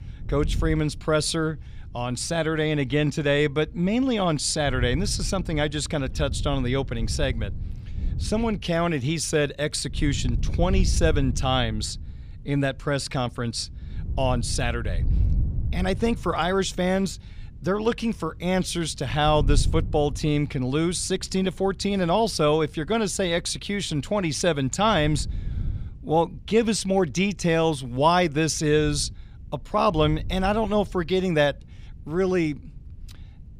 Coach Freeman's presser on Saturday and again today, but mainly on Saturday. And this is something I just kind of touched on in the opening segment. Someone counted, he said execution 27 times in that press conference on Saturday. And I think for Irish fans, they're looking for answers to how this football team can lose 16 to 14. And also, if you're going to say execution 27 times, well, give us more details why this is a problem and i don't know if we're getting that really